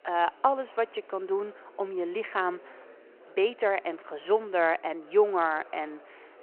uh, alles wat je kan doen om je lichaam beter en gezonder en jonger en